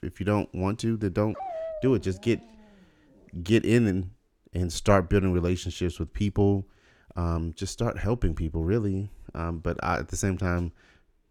if you don't want to then don't do it just get get in and, and start building relationships with people um, just start helping people really um, but I, at the same time